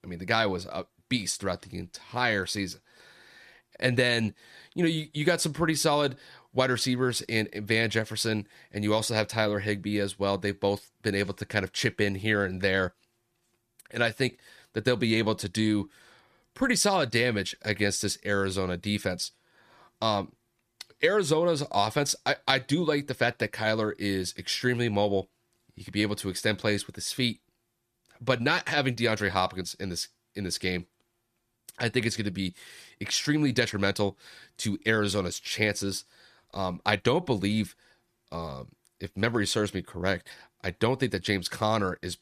I mean the guy was a beast throughout the entire season. And then, you know, you, you got some pretty solid wide receivers in Van Jefferson and you also have Tyler Higby as well. They've both been able to kind of chip in here and there. And I think that they'll be able to do pretty solid damage against this Arizona defense. Um Arizona's offense, I, I do like the fact that Kyler is extremely mobile. He could be able to extend plays with his feet, but not having DeAndre Hopkins in this in this game, I think it's going to be extremely detrimental to Arizona's chances. Um, I don't believe, um, if memory serves me correct, I don't think that James Connor is